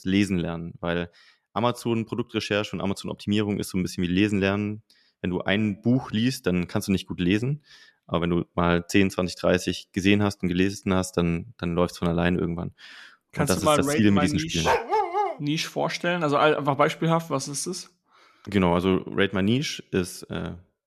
Lesen lernen, weil Amazon Produktrecherche und Amazon Optimierung ist so ein bisschen wie Lesen lernen, wenn du ein Buch liest, dann kannst du nicht gut lesen, aber wenn du mal 10, 20, 30 gesehen hast und gelesen hast, dann läuft läuft's von alleine irgendwann kannst und das du mal ist das Ziel mit diesen Nische? Spielen. Niche vorstellen, also einfach beispielhaft, was ist das? Genau, also Rate my Niche ist, äh,